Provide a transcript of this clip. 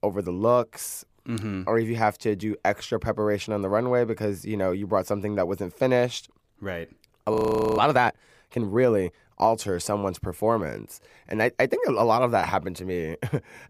over the looks, mm-hmm. or if you have to do extra preparation on the runway because you know you brought something that wasn't finished. Right. A lot of that. Can really alter someone's performance. And I, I think a lot of that happened to me.